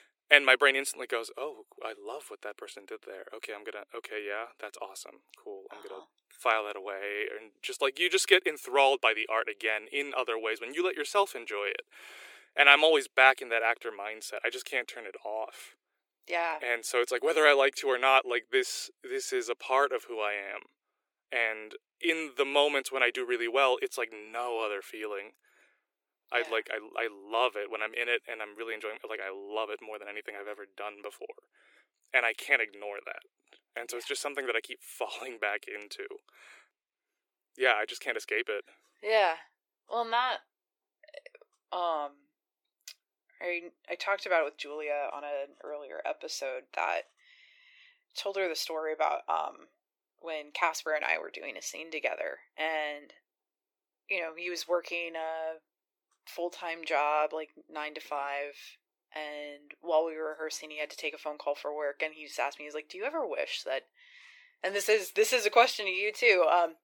And my brain instantly goes, Oh, I love what that person did there. Okay, I'm gonna Okay, yeah, that's awesome. Cool, I'm uh-huh. gonna file that away. And just like you just get enthralled by the art again in other ways when you let yourself enjoy it. And I'm always back in that actor mindset. I just can't turn it off. Yeah. And so it's like whether I like to or not like this this is a part of who I am. And in the moments when I do really well, it's like no other feeling. Yeah. I like I I love it when I'm in it and I'm really enjoying like I love it more than anything I've ever done before. And I can't ignore that. And so it's just something that I keep falling back into. Yeah, I just can't escape it. Yeah. Well, not um I I talked about it with Julia on an earlier episode that told her the story about um, when Casper and I were doing a scene together, and you know he was working a full time job like nine to five, and while we were rehearsing, he had to take a phone call for work, and he just asked me, he's like, "Do you ever wish that?" And this is this is a question to you too, um, but